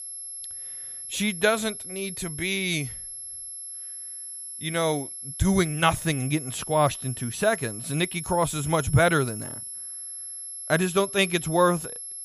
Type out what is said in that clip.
She doesn't need to be, you know, doing nothing and getting squashed in two seconds. And Nikki Cross is much better than that. I just don't think it's worth,